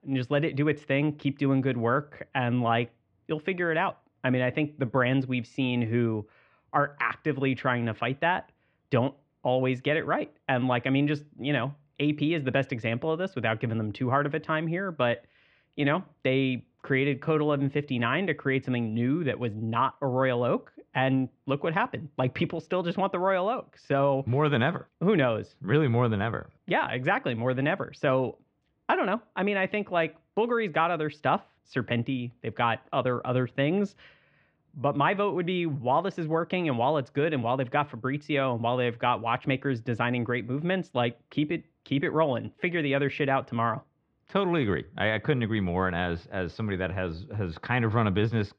and just let it do its thing, keep doing good work, and like, you'll figure it out. I mean, I think the brands we've seen who are actively trying to fight that don't always get it right. And like, I mean, just, you know, AP is the best example of this without giving them too hard of a time here. But you know, they created code 1159 to create something new that was not a Royal Oak. And look what happened. Like, people still just want the Royal Oak. So, more than ever. Who knows? Really, more than ever. Yeah, exactly. More than ever. So, I don't know. I mean, I think like Bulgari's got other stuff, Serpenti, they've got other, other things. But my vote would be while this is working and while it's good and while they've got Fabrizio and while they've got watchmakers designing great movements, like, keep it, keep it rolling. Figure the other shit out tomorrow totally agree I, I couldn't agree more and as, as somebody that has has kind of run a business